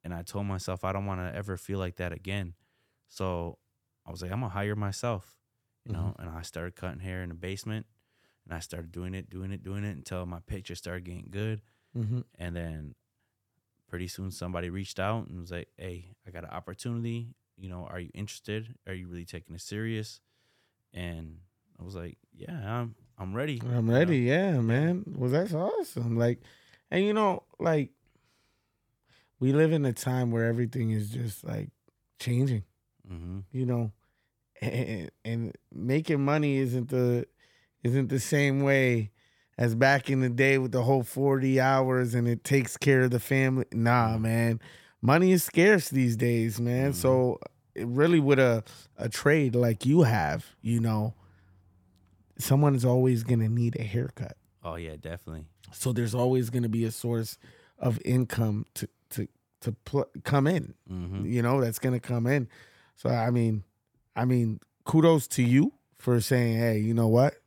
and I told myself I don't want to ever feel like that again. So. I was like, I'm gonna hire myself, you know. Mm-hmm. And I started cutting hair in the basement, and I started doing it, doing it, doing it until my pictures started getting good. Mm-hmm. And then pretty soon, somebody reached out and was like, "Hey, I got an opportunity. You know, are you interested? Are you really taking it serious?" And I was like, "Yeah, I'm. I'm ready. I'm ready. Know? Yeah, man. Was well, that's awesome. Like, and you know, like we live in a time where everything is just like changing. Mm-hmm. You know." And, and making money isn't the isn't the same way as back in the day with the whole forty hours and it takes care of the family. Nah, man, money is scarce these days, man. Mm-hmm. So it really with a, a trade like you have, you know, someone's always gonna need a haircut. Oh yeah, definitely. So there's always gonna be a source of income to to to pl- come in. Mm-hmm. You know, that's gonna come in. So I mean. I mean, kudos to you for saying, "Hey, you know what?